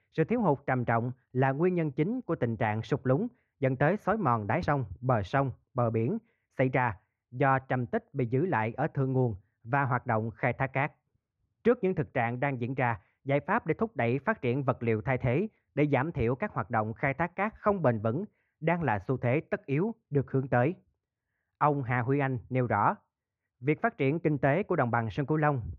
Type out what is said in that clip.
sự thiếu hụt trầm trọng là nguyên nhân chính của tình trạng sụt lúng dẫn tới xói mòn đáy sông, bờ sông, bờ biển xảy ra do trầm tích bị giữ lại ở thượng nguồn và hoạt động khai thác cát. Trước những thực trạng đang diễn ra, giải pháp để thúc đẩy phát triển vật liệu thay thế để giảm thiểu các hoạt động khai thác cát không bền vững đang là xu thế tất yếu được hướng tới. Ông Hà Huy Anh nêu rõ, việc phát triển kinh tế của đồng bằng sông Cửu Long